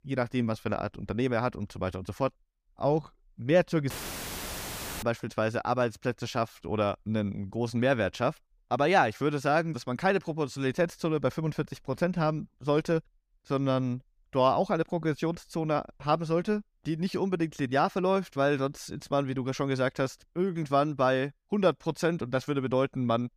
je nachdem, was für eine Art Unternehmen er hat und so weiter und so fort, auch mehr zur Gesellschaft er beispielsweise Arbeitsplätze schafft oder einen großen Mehrwert schafft. Aber ja, ich würde sagen, dass man keine Proportionalitätszone bei 45 Prozent haben sollte, sondern. Da auch eine Progressionszone haben sollte, die nicht unbedingt linear verläuft, weil sonst ist man, wie du schon gesagt hast, irgendwann bei 100 Prozent und das würde bedeuten, man